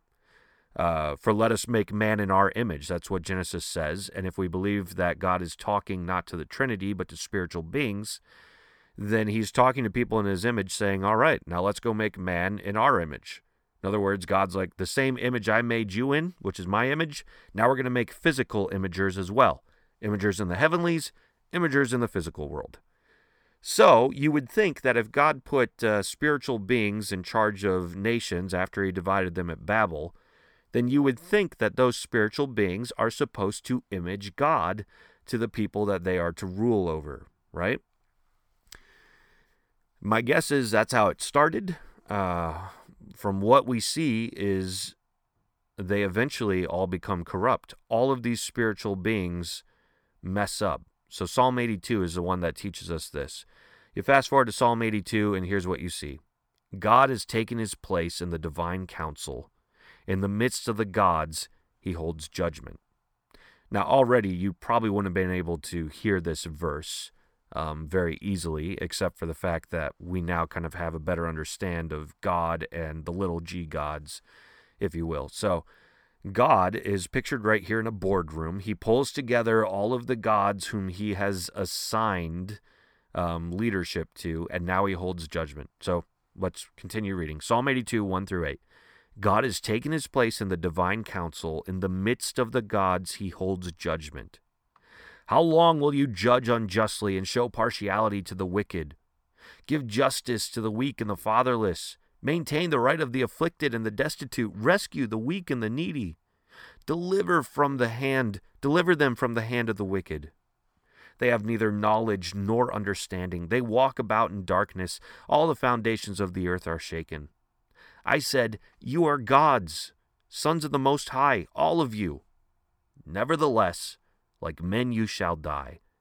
Uh, for let us make man in our image. That's what Genesis says. And if we believe that God is talking not to the Trinity, but to spiritual beings, then he's talking to people in his image, saying, All right, now let's go make man in our image. In other words, God's like the same image I made you in, which is my image. Now we're going to make physical imagers as well imagers in the heavenlies imagers in the physical world so you would think that if god put uh, spiritual beings in charge of nations after he divided them at babel then you would think that those spiritual beings are supposed to image god to the people that they are to rule over right my guess is that's how it started uh, from what we see is they eventually all become corrupt all of these spiritual beings Mess up. So Psalm 82 is the one that teaches us this. You fast forward to Psalm 82, and here's what you see: God has taken His place in the divine council. In the midst of the gods, He holds judgment. Now, already you probably wouldn't have been able to hear this verse um, very easily, except for the fact that we now kind of have a better understand of God and the little g gods, if you will. So. God is pictured right here in a boardroom. He pulls together all of the gods whom he has assigned um, leadership to, and now he holds judgment. So let's continue reading Psalm 82, 1 through 8. God has taken his place in the divine council. In the midst of the gods, he holds judgment. How long will you judge unjustly and show partiality to the wicked? Give justice to the weak and the fatherless maintain the right of the afflicted and the destitute rescue the weak and the needy deliver from the hand deliver them from the hand of the wicked they have neither knowledge nor understanding they walk about in darkness all the foundations of the earth are shaken i said you are gods sons of the most high all of you nevertheless like men you shall die